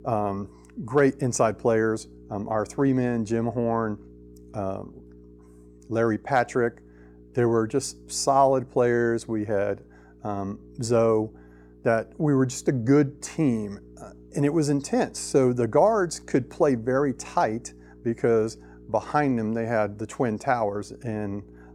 great inside players. Um, our three men, Jim Horn, um, Larry Patrick there were just solid players we had um, zo that we were just a good team uh, and it was intense so the guards could play very tight because behind them they had the twin towers and